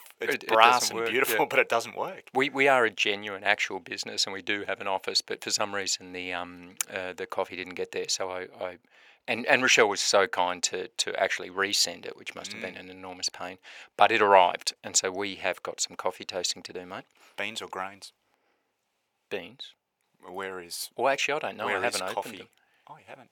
it's it, brass it and work, beautiful, yeah. but it doesn't work. We we are a genuine actual business, and we do have an office. But for some reason, the um uh, the coffee didn't get there. So I, I, and and Rochelle was so kind to to actually resend it, which must mm. have been an enormous pain. But it arrived, and so we have got some coffee toasting to do, mate. Beans or grains. Beans? Where is? Well, actually, I don't know. Where I haven't opened I Oh, you haven't?